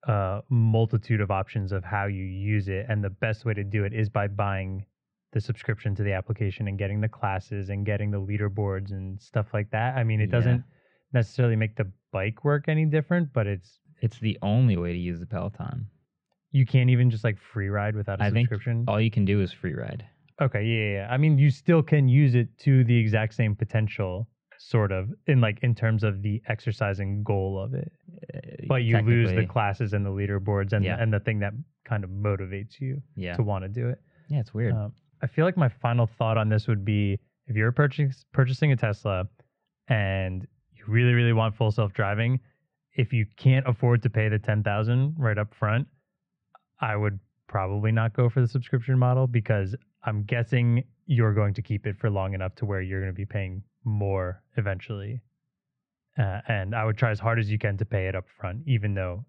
a multitude of options of how you use it, and the best way to do it is by buying the subscription to the application and getting the classes and getting the leaderboards and stuff like that. I mean, it doesn't yeah. necessarily make the bike work any different, but it's it's the only way to use the Peloton. You can't even just like free ride without a I subscription. Think all you can do is free ride. Okay, yeah, yeah. I mean, you still can use it to the exact same potential, sort of in like in terms of the exercising goal of it. But you lose the classes and the leaderboards and yeah. and the thing that kind of motivates you yeah. to want to do it. Yeah, it's weird. Um, I feel like my final thought on this would be: if you're purchasing purchasing a Tesla, and you really really want full self driving. If you can't afford to pay the $10,000 right up front, I would probably not go for the subscription model because I'm guessing you're going to keep it for long enough to where you're going to be paying more eventually. Uh, and I would try as hard as you can to pay it up front, even though